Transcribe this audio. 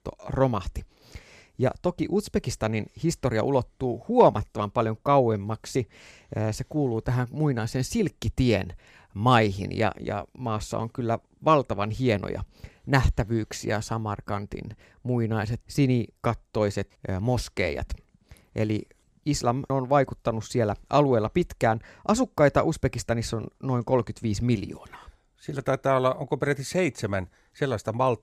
romahti. Ja toki Uzbekistanin historia ulottuu huomattavan paljon kauemmaksi. Se kuuluu tähän muinaiseen Silkkitien maihin. Ja, ja maassa on kyllä valtavan hienoja nähtävyyksiä, Samarkantin muinaiset sinikattoiset moskeijat. Eli islam on vaikuttanut siellä alueella pitkään. Asukkaita Uzbekistanissa on noin 35 miljoonaa. Sillä taitaa olla, onko periaatteessa seitsemän sellaista